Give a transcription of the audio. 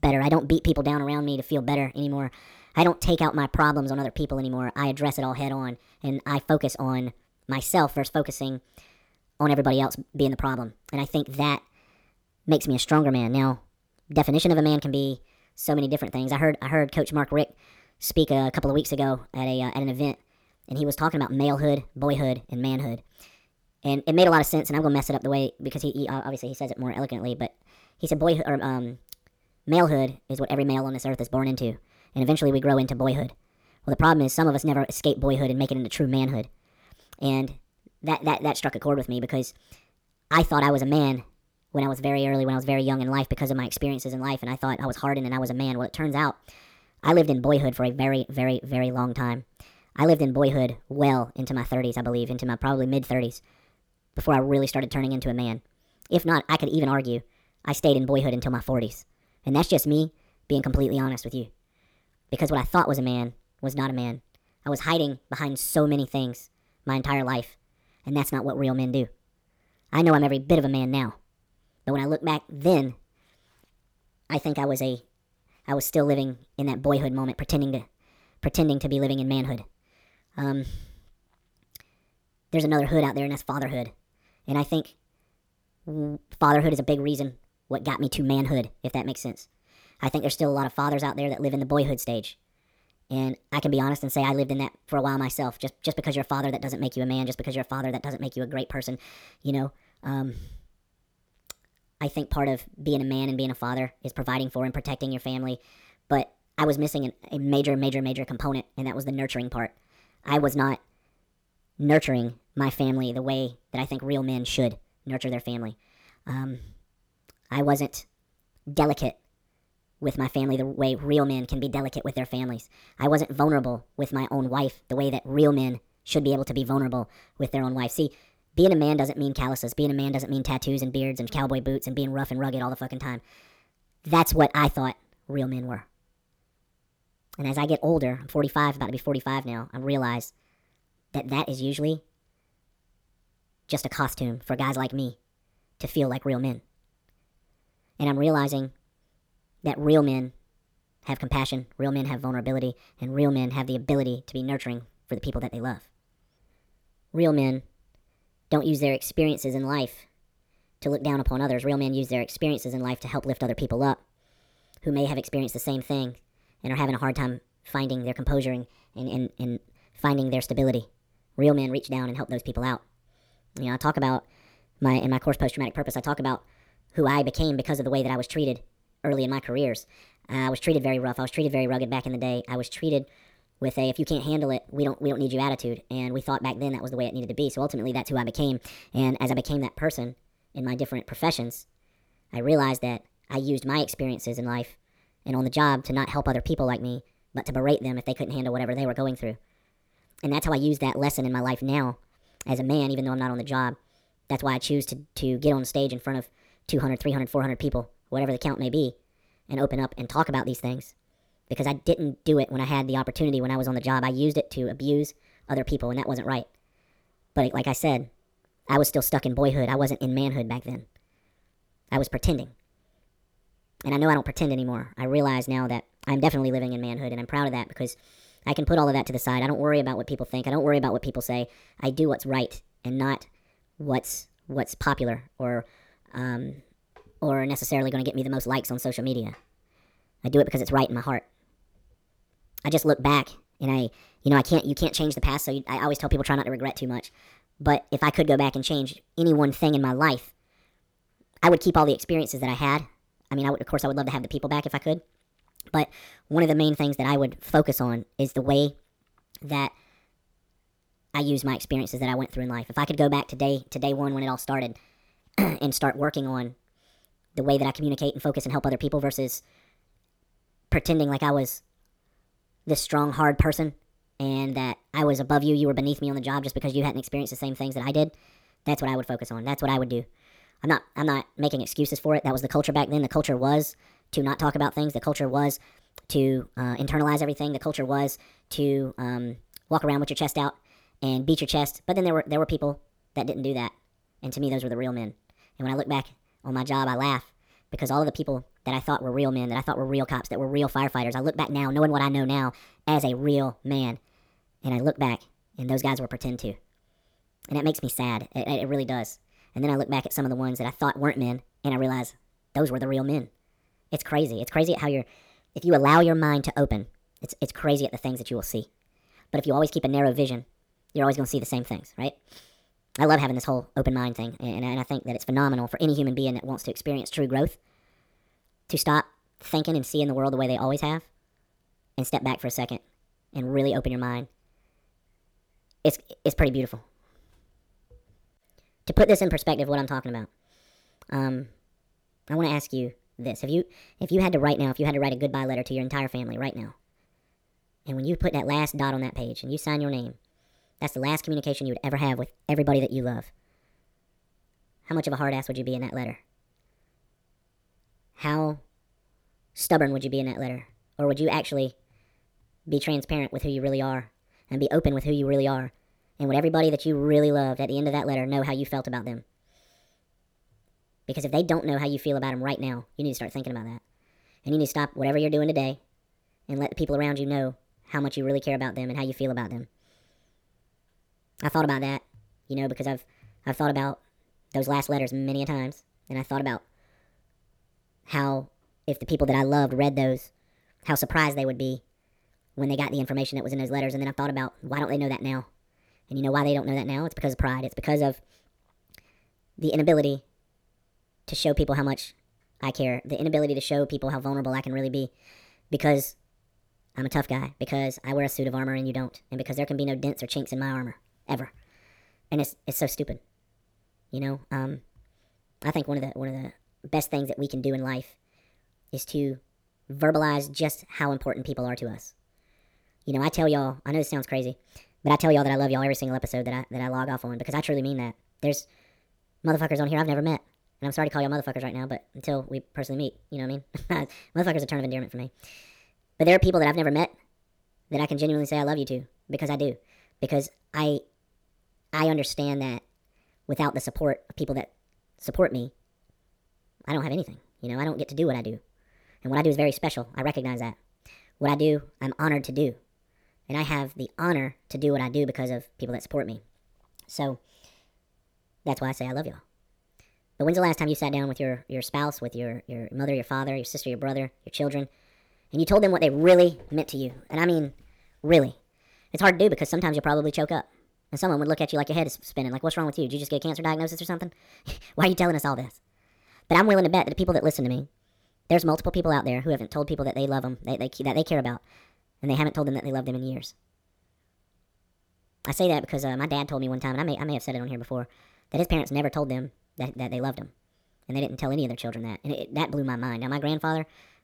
better. I don't beat people down around me to feel better anymore. I don't take out my problems on other people anymore. I address it all head on and I focus on myself versus focusing on everybody else being the problem, and I think that makes me a stronger man. Now, definition of a man can be so many different things. I heard I heard Coach Mark Rick speak a couple of weeks ago at a uh, at an event, and he was talking about malehood, boyhood, and manhood, and it made a lot of sense. And I'm gonna mess it up the way because he, he obviously he says it more eloquently, but he said boyhood or um, Malehood is what every male on this earth is born into. And eventually we grow into boyhood. Well, the problem is, some of us never escape boyhood and make it into true manhood. And that, that, that struck a chord with me because I thought I was a man when I was very early, when I was very young in life because of my experiences in life. And I thought I was hardened and I was a man. Well, it turns out I lived in boyhood for a very, very, very long time. I lived in boyhood well into my 30s, I believe, into my probably mid 30s, before I really started turning into a man. If not, I could even argue I stayed in boyhood until my 40s. And that's just me being completely honest with you. Because what I thought was a man was not a man. I was hiding behind so many things my entire life, and that's not what real men do. I know I'm every bit of a man now. But when I look back then, I think I was a I was still living in that boyhood moment pretending to pretending to be living in manhood. Um There's another hood out there and that's fatherhood. And I think fatherhood is a big reason what got me to manhood, if that makes sense. I think there is still a lot of fathers out there that live in the boyhood stage, and I can be honest and say I lived in that for a while myself. Just just because you are a father, that doesn't make you a man. Just because you are a father, that doesn't make you a great person. You know, um, I think part of being a man and being a father is providing for and protecting your family, but I was missing an, a major, major, major component, and that was the nurturing part. I was not nurturing my family the way that I think real men should nurture their family. Um, I wasn't delicate with my family the way real men can be delicate with their families. I wasn't vulnerable with my own wife the way that real men should be able to be vulnerable with their own wife. See, being a man doesn't mean calluses. Being a man doesn't mean tattoos and beards and cowboy boots and being rough and rugged all the fucking time. That's what I thought real men were. And as I get older, I'm 45, about to be 45 now, I realize that that is usually just a costume for guys like me to feel like real men. And I'm realizing that real men have compassion, real men have vulnerability, and real men have the ability to be nurturing for the people that they love. Real men don't use their experiences in life to look down upon others. Real men use their experiences in life to help lift other people up who may have experienced the same thing and are having a hard time finding their composure and, and and and finding their stability real men reach down and help those people out you know I talk about my in my course post traumatic purpose I talk about who I became because of the way that I was treated early in my careers I was treated very rough I was treated very rugged back in the day I was treated with a if you can't handle it we don't we don't need you attitude and we thought back then that was the way it needed to be so ultimately that's who i became and as i became that person in my different professions i realized that i used my experiences in life and on the job to not help other people like me but to berate them if they couldn't handle whatever they were going through and that's how i use that lesson in my life now as a man even though I'm not on the job that's why I choose to to get on stage in front of 200 300 400 people whatever the count may be and open up and talk about these things because I didn't do it when I had the opportunity when I was on the job I used it to abuse other people and that wasn't right but like I said I was still stuck in boyhood I wasn't in manhood back then I was pretending. And I know I don't pretend anymore. I realize now that I am definitely living in manhood and I'm proud of that because I can put all of that to the side. I don't worry about what people think. I don't worry about what people say. I do what's right and not what's what's popular or um or necessarily going to get me the most likes on social media. I do it because it's right in my heart. I just look back and I, you know, I can't, you can't change the past. So you, I always tell people try not to regret too much. But if I could go back and change any one thing in my life, I would keep all the experiences that I had. I mean, I would, of course, I would love to have the people back if I could. But one of the main things that I would focus on is the way that. I use my experiences that I went through in life. If I could go back to day, to day one when it all started and start working on the way that I communicate and focus and help other people versus pretending like I was this strong, hard person and that I was above you, you were beneath me on the job just because you hadn't experienced the same things that I did, that's what I would focus on. That's what I would do i'm not I'm not making excuses for it. That was the culture back then. The culture was to not talk about things. The culture was to uh, internalize everything. The culture was to um, walk around with your chest out and beat your chest. But then there were there were people that didn't do that, and to me, those were the real men And When I look back on my job, I laugh because all of the people that i thought were real men that i thought were real cops that were real firefighters i look back now knowing what i know now as a real man and i look back and those guys were pretend to and that makes me sad it, it really does and then i look back at some of the ones that i thought weren't men and i realize those were the real men it's crazy it's crazy how you're if you allow your mind to open it's, it's crazy at the things that you will see. But if you always keep a narrow vision, you're always going to see the same things, right? I love having this whole open mind thing. And, and I think that it's phenomenal for any human being that wants to experience true growth to stop thinking and seeing the world the way they always have and step back for a second and really open your mind. It's, it's pretty beautiful. To put this in perspective, what I'm talking about, um, I want to ask you this. Have you, if you had to write now, if you had to write a goodbye letter to your entire family right now, and when you put that last dot on that page and you sign your name, that's the last communication you would ever have with everybody that you love. How much of a hard ass would you be in that letter? How. Stubborn, would you be in that letter? Or would you actually be transparent with who you really are and be open with who you really are? And would everybody that you really loved at the end of that letter know how you felt about them? Because if they don't know how you feel about them right now, you need to start thinking about that. And you need to stop whatever you're doing today and let the people around you know how much you really care about them and how you feel about them I thought about that you know because I've I've thought about those last letters many a times and I thought about how if the people that I loved read those how surprised they would be when they got the information that was in those letters and then I thought about why don't they know that now and you know why they don't know that now? It's because of pride. It's because of the inability to show people how much I care, the inability to show people how vulnerable I can really be because I'm a tough guy because I wear a suit of armor and you don't and because there can be no dents or chinks in my armor ever. And it's it's so stupid. You know, um I think one of the one of the best things that we can do in life is to verbalize just how important people are to us. You know, I tell y'all, I know this sounds crazy, but I tell y'all that I love y'all every single episode that I that I log off on because I truly mean that. There's motherfuckers on here I've never met. And I'm sorry to call y'all motherfuckers right now, but until we personally meet, you know what I mean? Motherfucker's a turn of endearment for me. But there are people that I've never met that I can genuinely say I love you to because I do. Because I I understand that without the support of people that support me, I don't have anything. You know, I don't get to do what I do. And what I do is very special. I recognize that. What I do, I'm honored to do. And I have the honor to do what I do because of people that support me. So that's why I say I love y'all. But when's the last time you sat down with your, your spouse, with your your mother, your father, your sister, your brother, your children, and you told them what they really meant to you. And I mean, really. It's hard to do because sometimes you'll probably choke up. And someone would look at you like your head is spinning, like, what's wrong with you? Did you just get a cancer diagnosis or something? Why are you telling us all this? But I'm willing to bet that the people that listen to me, there's multiple people out there who haven't told people that they love them, they, they, that they care about, and they haven't told them that they love them in years. I say that because uh, my dad told me one time, and I may, I may have said it on here before, that his parents never told them that, that they loved him. And they didn't tell any of their children that. And it, that blew my mind. Now, my grandfather,